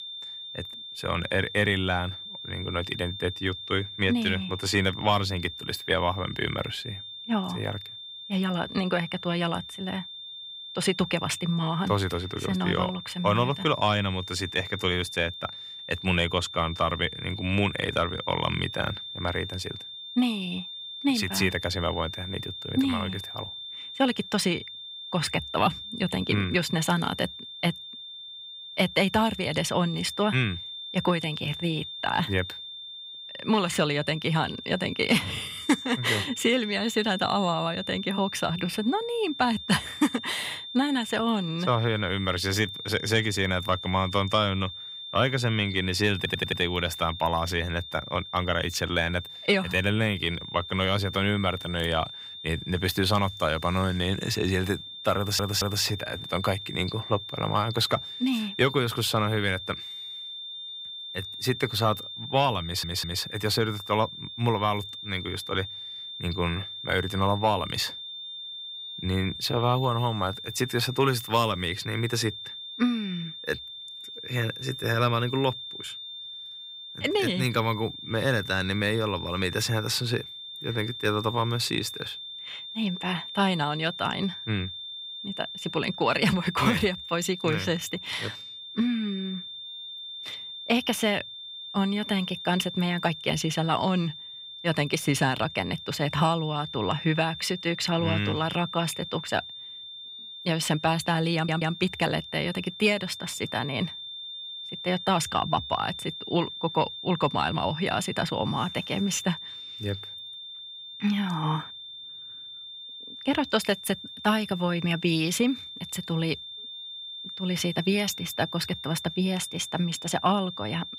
että se on er, erillään niin noita identiteettijuttuja miettinyt, niin. mutta siinä varsinkin tuli vielä vahvempi ymmärrys siihen Joo. Sen jälkeen. Ja jala, niin ja ehkä tuo jalat silleen tosi tukevasti maahan. Tosi, tosi tukevasti, Sen on, joo. on ollut ollut kyllä aina, mutta sitten ehkä tuli just se, että et mun ei koskaan tarvi, niin mun ei tarvi olla mitään, ja mä riitän siltä. Niin, niin. Sitten siitä käsin mä voin tehdä niitä juttuja, mitä niin. mä oikeasti haluan. Se olikin tosi koskettava, jotenkin mm. just ne sanat, että et, et ei tarvi edes onnistua, mm. ja kuitenkin riittää. Jep. Mulla se oli jotenkin ihan, jotenkin... Okay. silmiä ja sydäntä avaava jotenkin hoksahdus. no niinpä, että näinä se on. Se on hieno ymmärrys, ja sit, se, sekin siinä, että vaikka mä oon ton tajunnut aikaisemminkin, niin silti uudestaan palaa siihen, että on ankara itselleen, että, että edelleenkin vaikka nuo asiat on ymmärtänyt ja niin, ne pystyy sanottaa jopa noin, niin se ei silti tarkoita sitä, että on kaikki niin loppujen koska nee. joku joskus sanoi hyvin, että, että sitten kun sä oot valmis, että jos yrität olla, mulla on ollut niin kuin just oli niin kun mä yritin olla valmis, niin se on vähän huono homma. Että sitten jos sä tulisit valmiiksi, niin mitä sitten? Mm. Et sitten elämä loppuisi. niin kuin loppuisi. Et, niin. Et niin kauan kun me edetään, niin me ei olla valmiita. Sehän tässä on se jotenkin tietotapa myös siisteys. Niinpä, taina on jotain. Mm. Niitä sipulin kuoria voi kuoria pois ikuisesti. Niin. Mm. Ehkä se on jotenkin kanssa, että meidän kaikkien sisällä on jotenkin sisäänrakennettu se, että haluaa tulla hyväksytyksi, haluaa mm. tulla rakastetuksi. Ja, jos sen päästään liian pitkälle, ettei jotenkin tiedosta sitä, niin sitten ei ole taaskaan vapaa. Että sitten ul- koko ulkomaailma ohjaa sitä suomaa tekemistä. Jep. Joo. tuosta, että se taikavoimia biisi, että se tuli, tuli, siitä viestistä, koskettavasta viestistä, mistä se alkoi. Ja